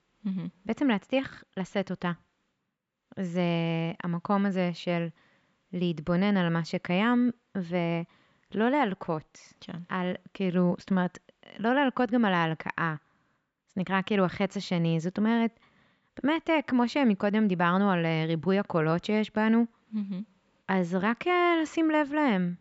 בעצם להצליח לשאת אותה. זה המקום הזה של להתבונן על מה שקיים ולא להלקות. כן. על כאילו, זאת אומרת, לא להלקות גם על ההלקאה. זה נקרא כאילו החץ השני, זאת אומרת... באמת, כמו שמקודם דיברנו על uh, ריבוי הקולות שיש בנו, mm-hmm. אז רק uh, לשים לב להם